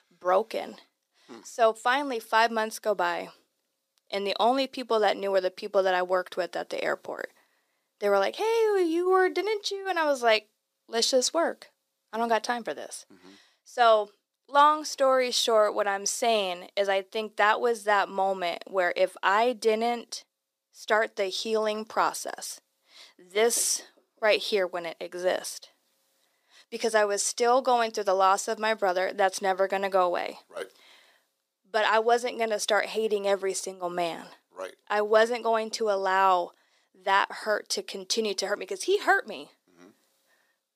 broken. Hmm. So finally, five months go by, and the only people that knew were the people that I worked with at the airport. They were like, hey, you were, didn't you? And I was like, let's just work. I don't got time for this. Mm-hmm. So, long story short, what I'm saying is, I think that was that moment where if I didn't start the healing process, this right here when it exist because i was still going through the loss of my brother that's never going to go away right but i wasn't going to start hating every single man right i wasn't going to allow that hurt to continue to hurt me because he hurt me mm-hmm.